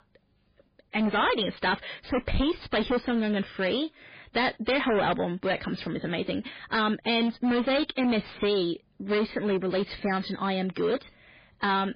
anxiety and stuff. So peace by Hillsong Young and Free, that their whole album where it comes from is amazing. Um, and Mosaic MSC recently released Fountain. I am good. Um,